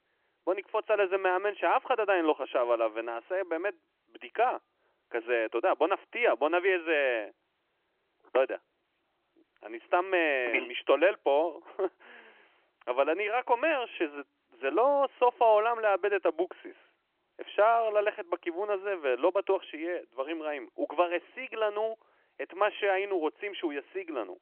בוא נקפוץ על איזה מאמן שאף אחד עדיין לא חשב עליו, ונעשה באמת בדיקה, כזה, אתה יודע, בוא נפתיע, בוא נביא איזה... לא יודע. אני סתם uh, משתולל פה, אבל אני רק אומר שזה לא סוף העולם לאבד את אבוקסיס. אפשר ללכת בכיוון הזה ולא בטוח שיהיה דברים רעים. הוא כבר השיג לנו את מה שהיינו רוצים שהוא ישיג לנו.